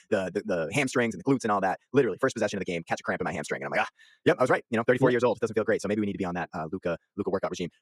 the, the the hamstrings and the glutes and all that literally first possession of the game catch a cramp in my hamstring and i'm like ah yep i was right you know 34 yeah. years old it doesn't feel great so maybe we need to be on that uh luca luca workout regime